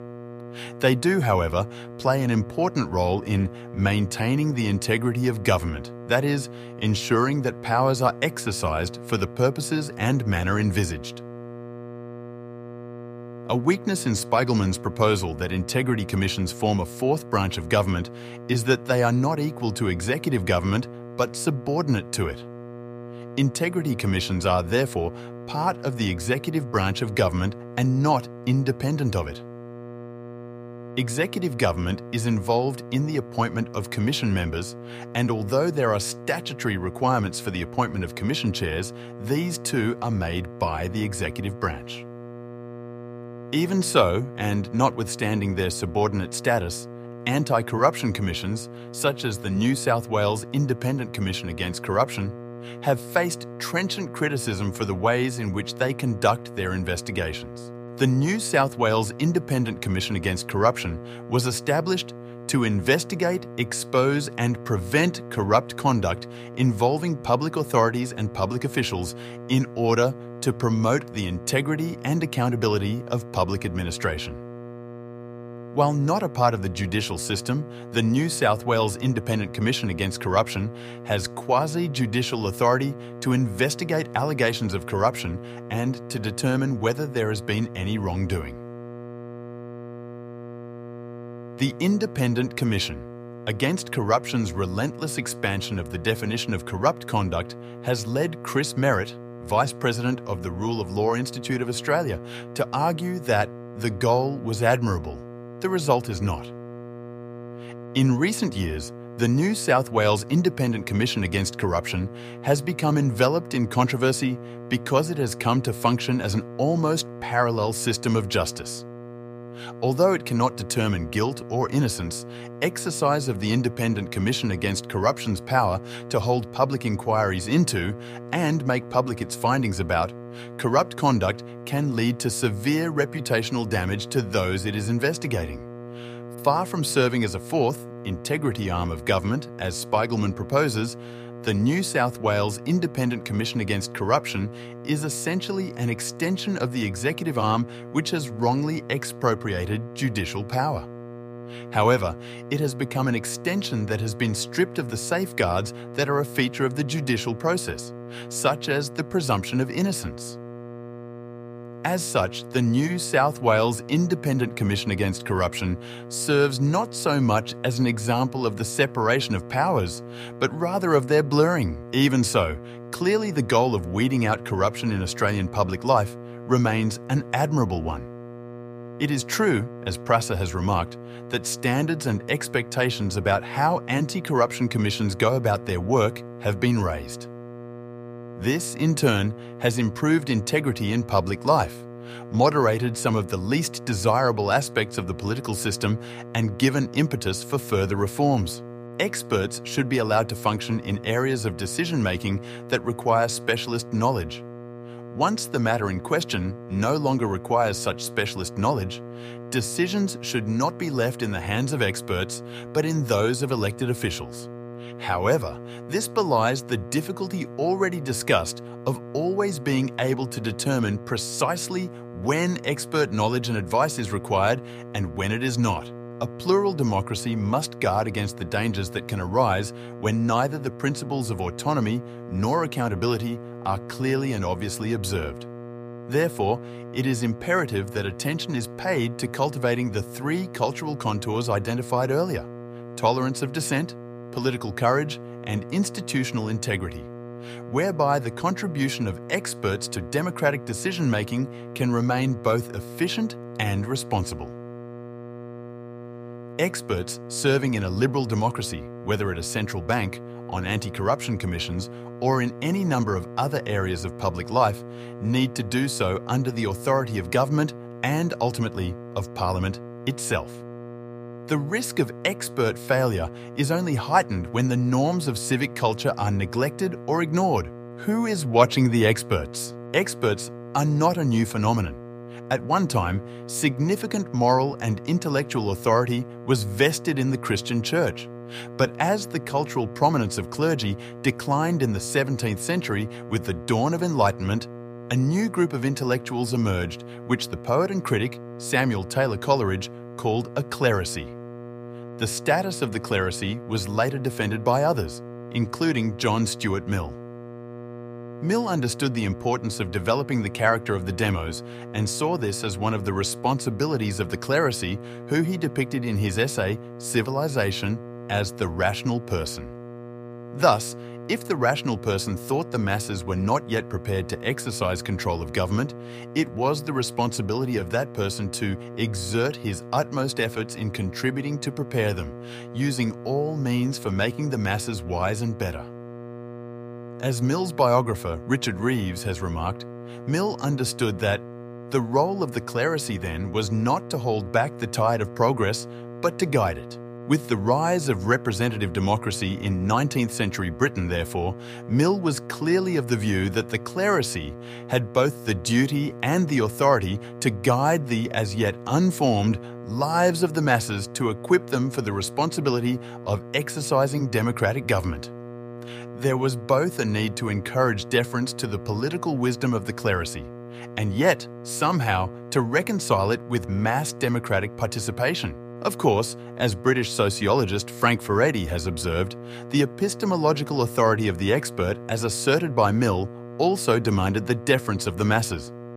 They do, however, play an important role in maintaining the integrity of government, that is, ensuring that powers are exercised for the purposes and manner envisaged. A weakness in Spiegelman's proposal that integrity commissions form a fourth branch of government is that they are not equal to executive government but subordinate to it. Integrity commissions are, therefore, part of the executive branch of government and not independent of it. Executive government is involved in the appointment of Commission members, and although there are statutory requirements for the appointment of Commission chairs, these too are made by the executive branch. Even so, and notwithstanding their subordinate status, anti corruption commissions, such as the New South Wales Independent Commission Against Corruption, have faced trenchant criticism for the ways in which they conduct their investigations. The New South Wales Independent Commission Against Corruption was established to investigate, expose, and prevent corrupt conduct involving public authorities and public officials in order to promote the integrity and accountability of public administration. While not a part of the judicial system, the New South Wales Independent Commission Against Corruption has quasi judicial authority to investigate allegations of corruption and to determine whether there has been any wrongdoing. The Independent Commission Against Corruption's relentless expansion of the definition of corrupt conduct has led Chris Merritt, Vice President of the Rule of Law Institute of Australia, to argue that the goal was admirable. The result is not. In recent years, the New South Wales Independent Commission Against Corruption has become enveloped in controversy because it has come to function as an almost parallel system of justice. Although it cannot determine guilt or innocence, exercise of the Independent Commission Against Corruption's power to hold public inquiries into and make public its findings about. Corrupt conduct can lead to severe reputational damage to those it is investigating. Far from serving as a fourth integrity arm of government, as Spiegelman proposes, the New South Wales Independent Commission Against Corruption is essentially an extension of the executive arm which has wrongly expropriated judicial power. However, it has become an extension that has been stripped of the safeguards that are a feature of the judicial process. Such as the presumption of innocence. As such, the New South Wales Independent Commission Against Corruption serves not so much as an example of the separation of powers, but rather of their blurring. Even so, clearly the goal of weeding out corruption in Australian public life remains an admirable one. It is true, as Prasser has remarked, that standards and expectations about how anti corruption commissions go about their work have been raised. This, in turn, has improved integrity in public life, moderated some of the least desirable aspects of the political system, and given impetus for further reforms. Experts should be allowed to function in areas of decision making that require specialist knowledge. Once the matter in question no longer requires such specialist knowledge, decisions should not be left in the hands of experts but in those of elected officials. However, this belies the difficulty already discussed of always being able to determine precisely when expert knowledge and advice is required and when it is not. A plural democracy must guard against the dangers that can arise when neither the principles of autonomy nor accountability are clearly and obviously observed. Therefore, it is imperative that attention is paid to cultivating the three cultural contours identified earlier tolerance of dissent. Political courage and institutional integrity, whereby the contribution of experts to democratic decision making can remain both efficient and responsible. Experts serving in a liberal democracy, whether at a central bank, on anti corruption commissions, or in any number of other areas of public life, need to do so under the authority of government and ultimately of parliament itself. The risk of expert failure is only heightened when the norms of civic culture are neglected or ignored. Who is watching the experts? Experts are not a new phenomenon. At one time, significant moral and intellectual authority was vested in the Christian church. But as the cultural prominence of clergy declined in the 17th century with the dawn of enlightenment, a new group of intellectuals emerged, which the poet and critic Samuel Taylor Coleridge called a clerisy the status of the clerisy was later defended by others including john stuart mill mill understood the importance of developing the character of the demos and saw this as one of the responsibilities of the clerisy who he depicted in his essay civilization as the rational person. thus. If the rational person thought the masses were not yet prepared to exercise control of government, it was the responsibility of that person to exert his utmost efforts in contributing to prepare them, using all means for making the masses wise and better. As Mill's biographer Richard Reeves has remarked, Mill understood that the role of the clergy then was not to hold back the tide of progress, but to guide it. With the rise of representative democracy in 19th century Britain, therefore, Mill was clearly of the view that the clericy had both the duty and the authority to guide the as yet unformed lives of the masses to equip them for the responsibility of exercising democratic government. There was both a need to encourage deference to the political wisdom of the clericy, and yet, somehow, to reconcile it with mass democratic participation. Of course, as British sociologist Frank Ferretti has observed, the epistemological authority of the expert, as asserted by Mill, also demanded the deference of the masses.